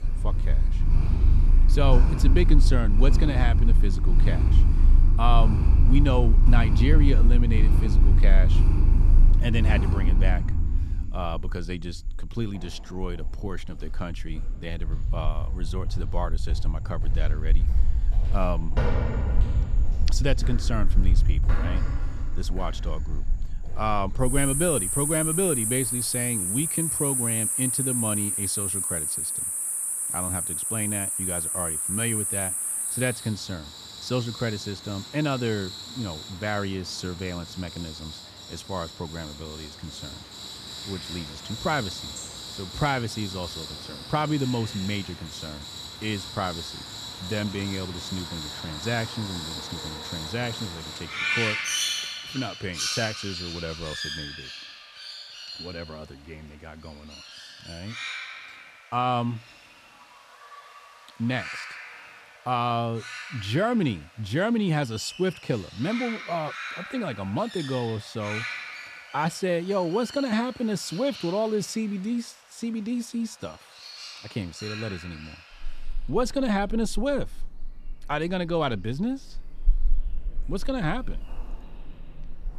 Fuck cash. So it's a big concern. What's going to happen to physical cash? Um, we know Nigeria eliminated physical cash and then had to bring it back uh, because they just completely destroyed a portion of their country. They had to re- uh, resort to the barter system. I covered that already. Um, so that's a concern from these people, right? This watchdog group. Uh, programmability, programmability basically saying we can program into the money a social credit system. I don't have to explain that. You guys are already familiar with that. So that's a concern. Social credit system and other, you know, various surveillance mechanisms as far as programmability is concerned, which leads us to privacy so privacy is also a concern probably the most major concern is privacy them being able to snoop on your transactions and they can snoop on your transactions they can take you to court for not paying your taxes or whatever else it may be whatever other game they got going on right? um next uh germany germany has a swift killer remember uh, i'm thinking like a month ago or so I said, yo, what's gonna happen to Swift with all this CBD, CBDC stuff? I can't even say the letters anymore. What's gonna happen to Swift? Are they gonna go out of business? What's gonna happen?